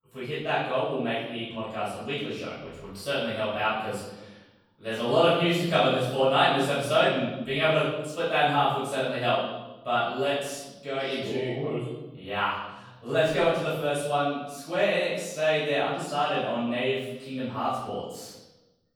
if we hit that goal, we'll make the podcast a weekly show, which would certainly help out because there's a lot of news to cover this fortnight in this episode, and being able to split that in half would certainly help. But let's go sure into it would. yeah. Let's go into the first one. Square Enix say they're undecided on native Kingdom Hearts ports,